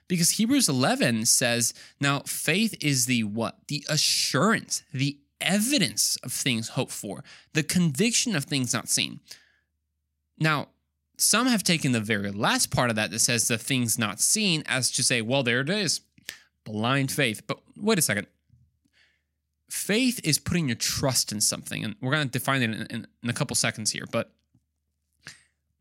because hebrews 11 says now faith is the what the assurance the evidence of things hoped for the conviction of things not seen now some have taken the very last part of that that says the things not seen as to say well there it is blind faith but wait a second faith is putting your trust in something and we're going to define it in, in, in a couple seconds here but